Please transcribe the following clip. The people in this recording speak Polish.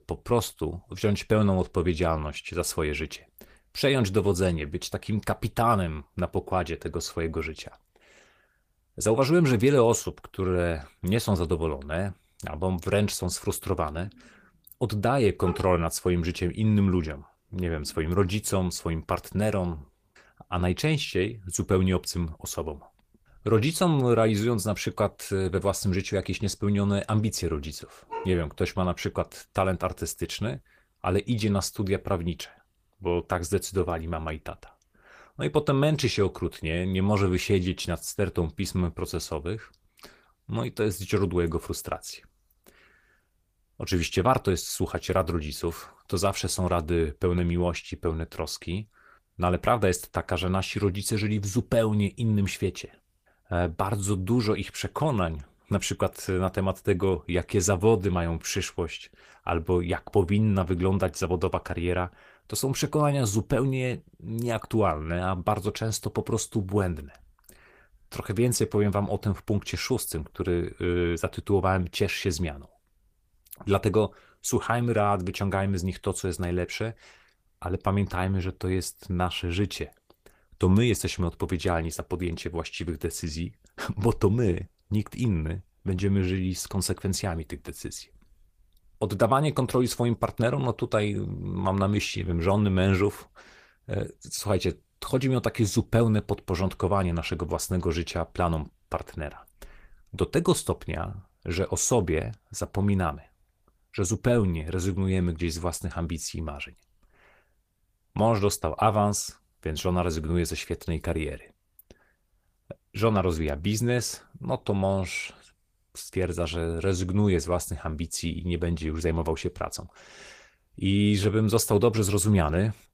po prostu wziąć pełną odpowiedzialność za swoje życie. Przejąć dowodzenie, być takim kapitanem na pokładzie tego swojego życia. Zauważyłem, że wiele osób, które nie są zadowolone albo wręcz są sfrustrowane, oddaje kontrolę nad swoim życiem innym ludziom. Nie wiem, swoim rodzicom, swoim partnerom. A najczęściej zupełnie obcym osobom. Rodzicom realizując na przykład we własnym życiu jakieś niespełnione ambicje rodziców. Nie wiem, ktoś ma na przykład talent artystyczny, ale idzie na studia prawnicze, bo tak zdecydowali mama i tata. No i potem męczy się okrutnie, nie może wysiedzieć nad stertą pism procesowych. No i to jest źródło jego frustracji. Oczywiście warto jest słuchać rad rodziców, to zawsze są rady pełne miłości, pełne troski. No ale prawda jest taka, że nasi rodzice żyli w zupełnie innym świecie. Bardzo dużo ich przekonań, na przykład na temat tego, jakie zawody mają przyszłość, albo jak powinna wyglądać zawodowa kariera, to są przekonania zupełnie nieaktualne, a bardzo często po prostu błędne. Trochę więcej powiem Wam o tym w punkcie szóstym, który zatytułowałem Ciesz się zmianą. Dlatego słuchajmy rad, wyciągajmy z nich to, co jest najlepsze. Ale pamiętajmy, że to jest nasze życie. To my jesteśmy odpowiedzialni za podjęcie właściwych decyzji, bo to my, nikt inny, będziemy żyli z konsekwencjami tych decyzji. Oddawanie kontroli swoim partnerom, no tutaj mam na myśli, nie wiem, żony, mężów. Słuchajcie, chodzi mi o takie zupełne podporządkowanie naszego własnego życia planom partnera. Do tego stopnia, że o sobie zapominamy, że zupełnie rezygnujemy gdzieś z własnych ambicji i marzeń. Mąż dostał awans, więc żona rezygnuje ze świetnej kariery. Żona rozwija biznes, no to mąż stwierdza, że rezygnuje z własnych ambicji i nie będzie już zajmował się pracą. I żebym został dobrze zrozumiany,